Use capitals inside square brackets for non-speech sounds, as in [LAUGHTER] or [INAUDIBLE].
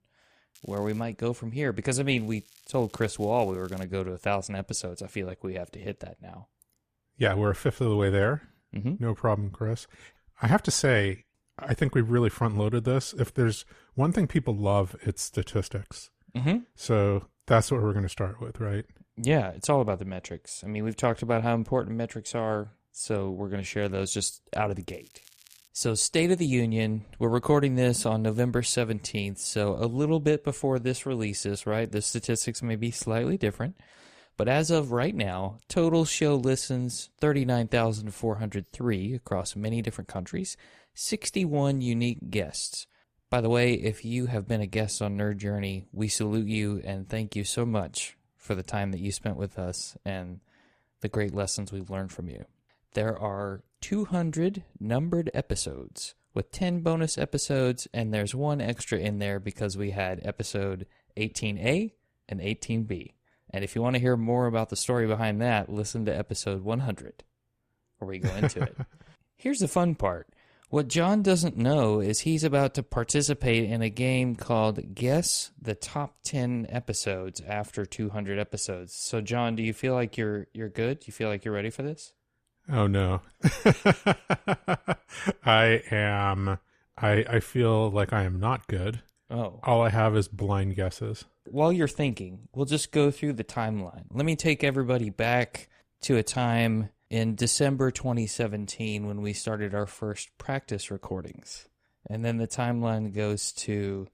where we might go from here because i mean we told chris wall we were going to go to a thousand episodes i feel like we have to hit that now yeah we're a fifth of the way there mm-hmm. no problem chris i have to say I think we've really front loaded this. If there's one thing people love, it's statistics. Mm-hmm. So that's what we're going to start with, right? Yeah, it's all about the metrics. I mean, we've talked about how important metrics are. So we're going to share those just out of the gate. So, State of the Union, we're recording this on November 17th. So, a little bit before this releases, right? The statistics may be slightly different. But as of right now, total show listens 39,403 across many different countries. 61 unique guests. By the way, if you have been a guest on Nerd Journey, we salute you and thank you so much for the time that you spent with us and the great lessons we've learned from you. There are 200 numbered episodes with 10 bonus episodes, and there's one extra in there because we had episode 18A and 18B. And if you want to hear more about the story behind that, listen to episode 100 where we go into it. [LAUGHS] Here's the fun part. What John doesn't know is he's about to participate in a game called Guess the Top Ten Episodes After Two Hundred Episodes. So John, do you feel like you're you're good? Do you feel like you're ready for this? Oh no. [LAUGHS] I am I, I feel like I am not good. Oh. All I have is blind guesses. While you're thinking, we'll just go through the timeline. Let me take everybody back to a time. In December 2017, when we started our first practice recordings. And then the timeline goes to